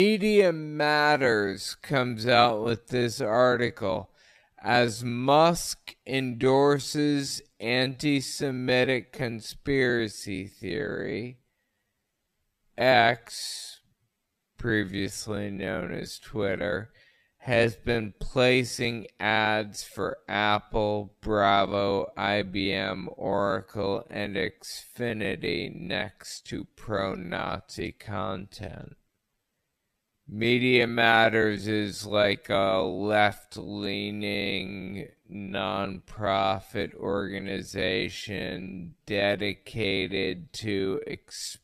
matters comes out with this article as musk endorses anti-semitic conspiracy theory x previously known as twitter has been placing ads for apple bravo ibm oracle and xfinity next to pro-nazi content Media Matters is like a left leaning nonprofit organization dedicated to